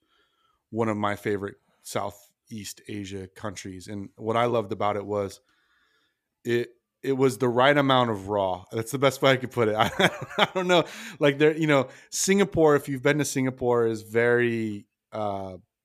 one of my favorite southeast asia countries and what i loved about it was it it was the right amount of raw that's the best way i could put it i don't know like there you know singapore if you've been to singapore is very uh